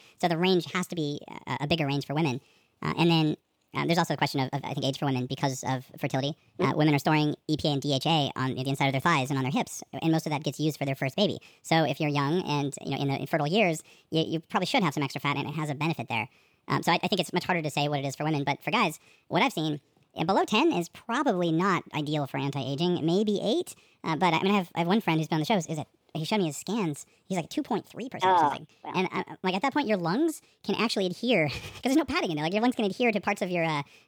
so the range has to be a, a bigger range for women uh, and then um, there's also the question of, of i think age for women because of fertility mm-hmm. uh, women are storing EPA and DHA on you know, the inside of their thighs and on their hips and most of that gets used for their first baby so if you're young and you know in the infertile years you you probably should have some extra fat and it has a benefit there, um, so I I think it's much harder to say what it is for women, but for guys, what I've seen, below ten is probably not ideal for anti aging. Maybe eight, uh, but I, I mean I have I have one friend who's been on the show is he showed me his scans. He's like a two point three percent or something, well. and I, like at that point your lungs can actually adhere because there's no padding in there. Like your lungs can adhere to parts of your. Uh,